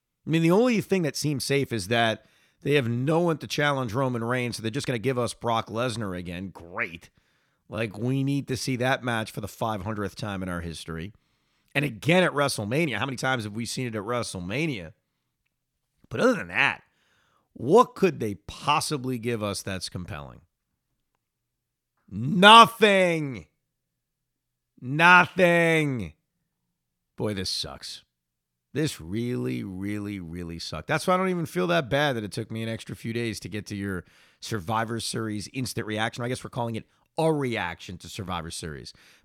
I mean, the only thing that seems safe is that they have no one to challenge Roman Reigns, so they're just going to give us Brock Lesnar again. Great, like we need to see that match for the 500th time in our history, and again at WrestleMania. How many times have we seen it at WrestleMania? But other than that, what could they possibly give us that's compelling? Nothing. Nothing, boy. This sucks. This really, really, really sucked. That's why I don't even feel that bad that it took me an extra few days to get to your Survivor Series instant reaction. Or I guess we're calling it a reaction to Survivor Series,